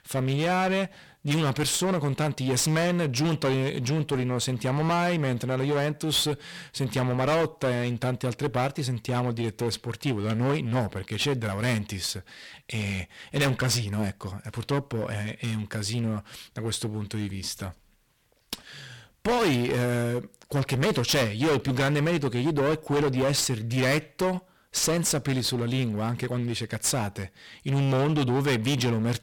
familiare di una persona con tanti yes-men. Giuntoli, giuntoli non lo sentiamo mai, mentre nella Juventus sentiamo Marotta e in tante altre parti sentiamo il direttore sportivo. Da noi no, perché c'è De Laurentiis e, ed è un casino, ecco, e purtroppo, è, è un casino da questo punto di vista. Poi eh, qualche merito c'è, io il più grande merito che gli do è quello di essere diretto. Senza peli sulla lingua, anche quando dice cazzate in un mondo dove vige